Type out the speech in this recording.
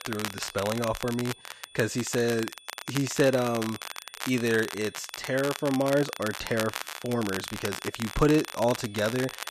threw the spelling off for me. Cause he said he said um either it's Terra from Mars or Terraformers, because if you put it all together,